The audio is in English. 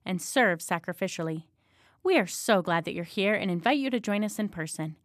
and serve sacrificially. We are so glad that you're here and invite you to join us in person.